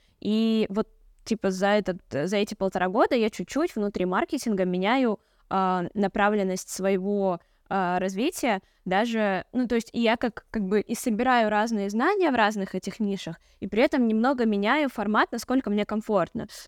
И вот Типа за, этот, за эти полтора года я чуть-чуть внутри маркетинга меняю направленность своего uh, развития, даже, ну то есть я как как бы и собираю разные знания в разных этих нишах и при этом немного меняю формат насколько мне комфортно,